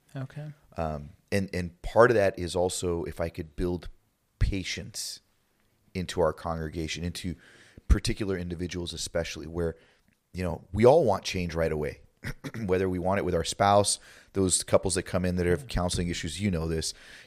okay um, and and part of that is also if i could build patience into our congregation into particular individuals especially where you know we all want change right away whether we want it with our spouse, those couples that come in that have counseling issues, you know, this,